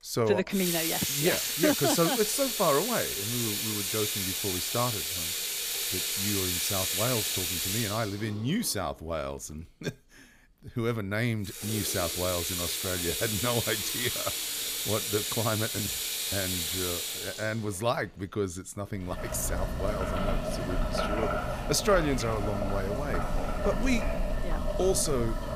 so for the Camino yes yeah, yes yeah because so it's so far away I and mean, we were joking before we started um, that you were in South Wales talking to me and I live in New South Wales and whoever named New South Wales in Australia had no idea what the climate and and uh, and was like because it's nothing like south wales i'm absolutely sure of it australians are a long way away but we yeah also